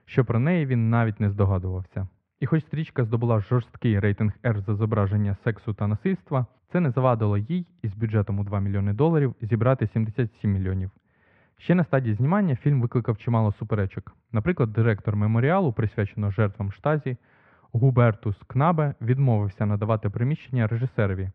що про неї він навіть не здогадувався. І хоч стрічка здобула жорсткий рейтинг R за зображення сексу та насильства, це не завадило їй із бюджетом у 2 мільйони доларів зібрати 77 мільйонів. Ще на стадії знімання фільм викликав чимало суперечок. Наприклад, директор меморіалу, присвячено жертвам штазі Губертус Кнабе, відмовився надавати приміщення режисерові,